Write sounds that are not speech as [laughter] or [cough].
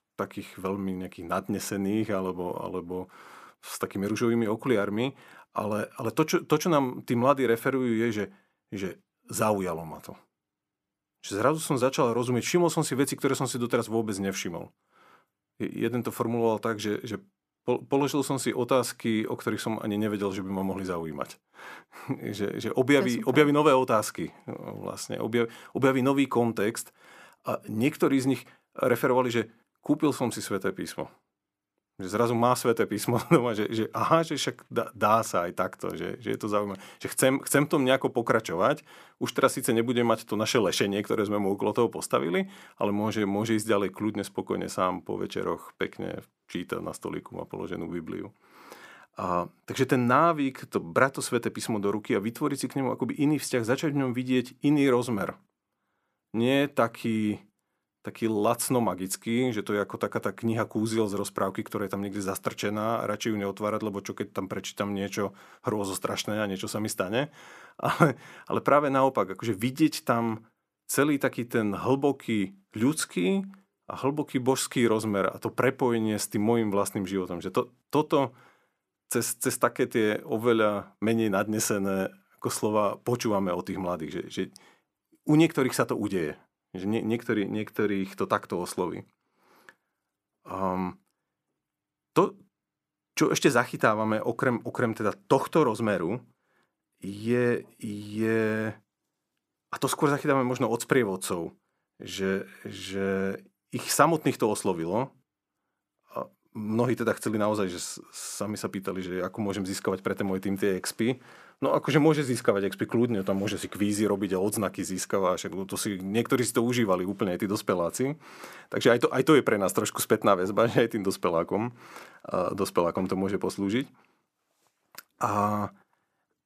takých veľmi nejakých nadnesených, alebo, alebo s takými ružovými okliarmi, ale, ale to, čo, to, čo nám tí mladí referujú, je, že, že zaujalo ma to. Že zrazu som začal rozumieť, všimol som si veci, ktoré som si doteraz vôbec nevšimol. Jeden to formuloval tak, že... že po, položil som si otázky, o ktorých som ani nevedel, že by ma mohli zaujímať. [rý] že že objaví, objaví nové otázky. No vlastne, objav, objaví nový kontext. A niektorí z nich referovali, že kúpil som si sveté písmo. Že zrazu má sveté písmo doma, že, že aha, že však dá, dá sa aj takto, že, že je to zaujímavé. Že chcem, chcem tom nejako pokračovať. Už teraz síce nebudem mať to naše lešenie, ktoré sme mu okolo toho postavili, ale môže, môže ísť ďalej kľudne, spokojne, sám po večeroch pekne čítať na stolíku a položenú Bibliu. A, takže ten návyk, to brať to sveté písmo do ruky a vytvoriť si k nemu akoby iný vzťah, začať v ňom vidieť iný rozmer. Nie taký, taký lacno magický, že to je ako taká tá kniha kúzel z rozprávky, ktorá je tam niekde zastrčená, radšej ju neotvárať, lebo čo keď tam prečítam niečo hrozostrašné strašné a niečo sa mi stane. Ale, ale, práve naopak, akože vidieť tam celý taký ten hlboký ľudský a hlboký božský rozmer a to prepojenie s tým môjim vlastným životom. Že to, toto cez, cez, také tie oveľa menej nadnesené ako slova počúvame o tých mladých. Že, že u niektorých sa to udeje. Niektorí, niektorí ich to takto osloví. Um, to, čo ešte zachytávame okrem, okrem teda tohto rozmeru, je, je, a to skôr zachytávame možno od sprievodcov, že, že ich samotných to oslovilo. A mnohí teda chceli naozaj, že s, s, sami sa pýtali, že ako môžem získavať pre ten môj tým tie XP. No akože môže získavať XP kľudne, tam môže si kvízy robiť a odznaky získava. To si, niektorí si to užívali úplne aj tí dospeláci. Takže aj to, aj to je pre nás trošku spätná väzba, že aj tým dospelákom, dospelákom to môže poslúžiť. A,